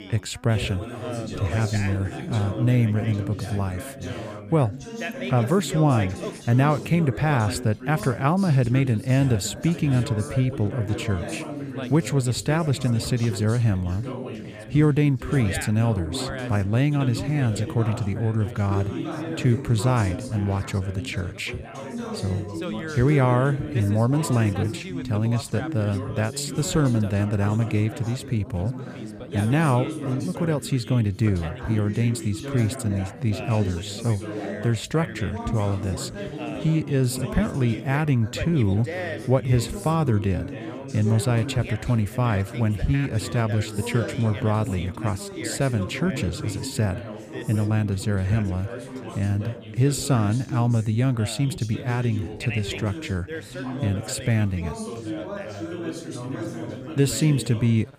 expression to having your uh, name written in the book of life. Well, uh, verse 1 And now it came to pass that after Alma had made an end of speaking unto the people of the church, which was established in the city of Zarahemla, he ordained priests and elders by laying on his hands according to the order of God. To preside and watch over the church. So here we are in Mormon's language, telling us that the that's the sermon then that Alma gave to these people. And now look what else he's going to do. He ordains these priests and these, these elders. So there's structure to all of this. He is apparently adding to what his father did in Mosiah chapter twenty-five, when he established the church more broadly across seven churches, as it said, in the land of Zarahemla. And his son, Alma the Younger, seems to be adding to this structure and expanding it. This seems to be